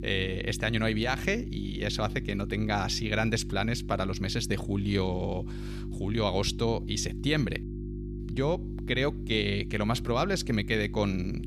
eh, este año no hay viaje y eso hace que no tenga así grandes planes para los meses de julio, julio agosto y septiembre. Yo. Creo que que lo más probable es que me quede con